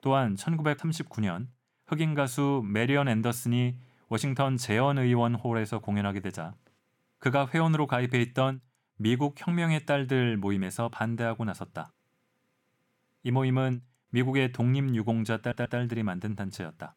1939년 흑인 가수 메리언 앤더슨이 워싱턴 재원 의원 홀에서 공연하게 되자 그가 회원으로 가입해 있던 미국 혁명의 딸들 모임에서 반대하고 나섰다. 이 모임은 미국의 독립 유공자 딸들이 만든 단체였다.